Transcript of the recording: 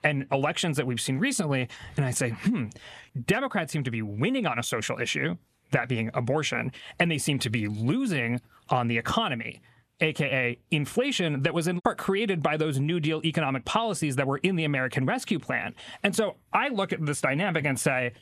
and elections that we've seen recently, and I say, hmm, Democrats seem to be winning on a social issue, that being abortion, and they seem to be losing on the economy, aka inflation, that was in part created by those New Deal economic policies that were in the American Rescue Plan. And so I look at this dynamic and say,